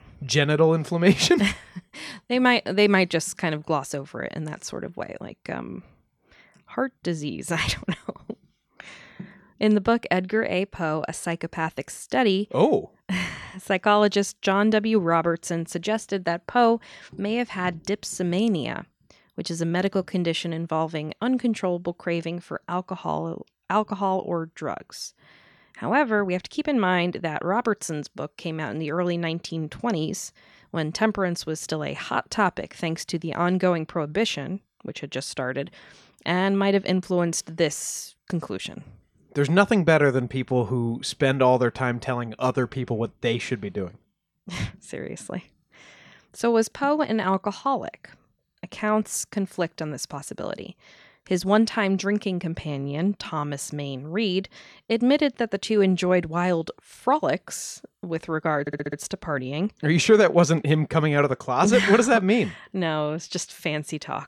genital inflammation? they might they might just kind of gloss over it in that sort of way, like um heart disease. I don't know. In the book Edgar A. Poe, A Psychopathic Study, oh. psychologist John W. Robertson suggested that Poe may have had dipsomania, which is a medical condition involving uncontrollable craving for alcohol, alcohol or drugs. However, we have to keep in mind that Robertson's book came out in the early 1920s, when temperance was still a hot topic thanks to the ongoing prohibition, which had just started, and might have influenced this conclusion. There's nothing better than people who spend all their time telling other people what they should be doing. Seriously. So, was Poe an alcoholic? Accounts conflict on this possibility. His one-time drinking companion, Thomas Maine Reed, admitted that the two enjoyed wild frolics with regards to partying. Are you sure that wasn't him coming out of the closet? No. What does that mean? No, it's just fancy